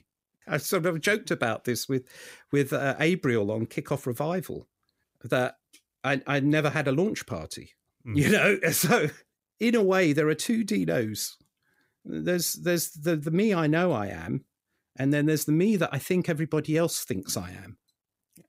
I sort of joked about this with with uh, Abriel on Kickoff Revival that I, I never had a launch party, mm. you know. So in a way, there are two Dinos. There's there's the the me I know I am, and then there's the me that I think everybody else thinks I am,